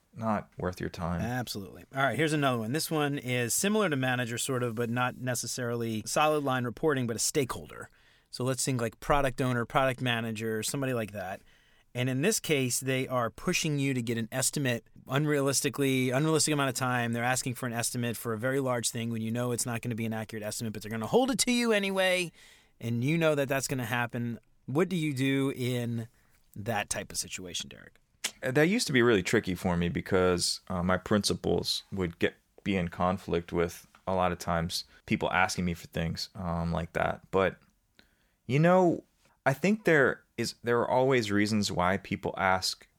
not worth your time. Absolutely. All right, here's another one. This one is similar to manager sort of, but not necessarily solid line reporting, but a stakeholder. So let's think like product owner, product manager, somebody like that. And in this case, they are pushing you to get an estimate unrealistically, unrealistic amount of time. They're asking for an estimate for a very large thing when you know it's not going to be an accurate estimate, but they're going to hold it to you anyway, and you know that that's going to happen. What do you do in that type of situation derek that used to be really tricky for me because uh, my principles would get be in conflict with a lot of times people asking me for things um, like that but you know i think there is there are always reasons why people ask